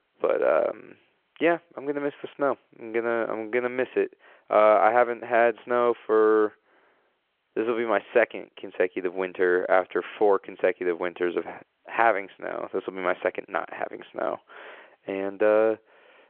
But, um, yeah, I'm going to miss the snow. I'm going to, I'm going to miss it. Uh, I haven't had snow for, this will be my second consecutive winter after four consecutive winters of ha- having snow. This will be my second not having snow. And, uh,